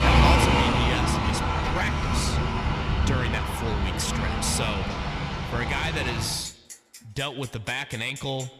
That would also mean he has to miss practice during that four week stretch. So, for a guy that has dealt with the back and ankle